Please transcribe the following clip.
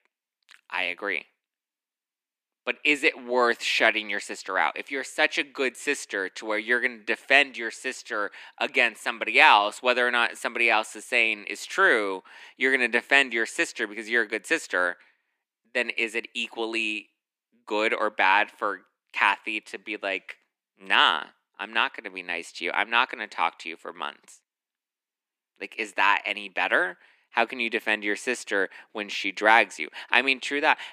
I agree. But is it worth shutting your sister out? If you're such a good sister to where you're going to defend your sister against somebody else, whether or not somebody else is saying is true, you're going to defend your sister because you're a good sister, then is it equally good or bad for Kathy to be like, nah, I'm not going to be nice to you? I'm not going to talk to you for months? Like, is that any better? How can you defend your sister when she drags you? I mean, true that